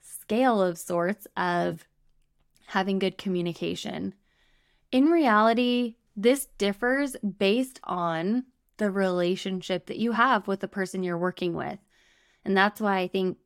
scale of sorts of having good communication. In reality, this differs based on the relationship that you have with the person you're working with. And that's why I think